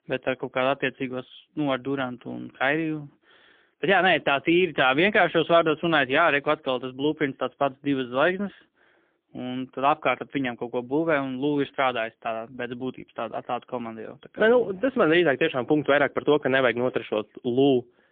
bet ar kaut kādiem attiecīgiem, nu, ar Durantu un Kairiju. Bet, jā, nē, tā ir tā vienkārša svārda, runājot, jā, reiktas atkal tas blūmplinks, tāds pats divas zvaigznes. Un tad apgādājot ap viņam kaut ko būvē, un lūk, ir strādājis tāda bezdarbīga tā tāda komanda. Nu, tas man radīsākās punkts vairāk par to, ka nevajag notrošot lūzi.